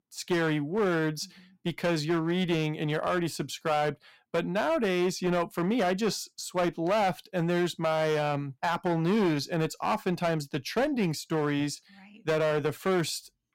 scary words mm-hmm. because you're reading and you're already subscribed. But nowadays, you know, for me, I just swipe left and there's my um, Apple News. And it's oftentimes the trending stories right. that are the first